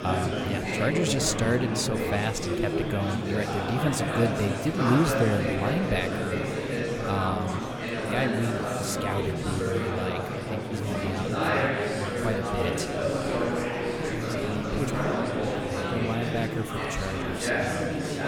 yeah, Chargers just started so fast and kept it going. You're right, their defense looked good. They did lose their linebacker. Um, the guy we scouted, who we really like, I think he's going to be out for quite a bit. Uh, was he Alabama? Which one? Their linebacker for the Chargers.